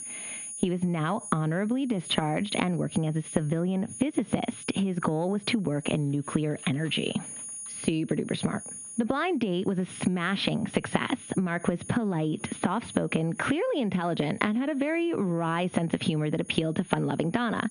He was now honorably discharged and working as a civilian physicist. His goal was to work in nuclear energy. Super duper smart. The blind date was a smashing success. Mark was polite, soft spoken, clearly intelligent, and had a very wry sense of humor that appealed to fun loving Donna.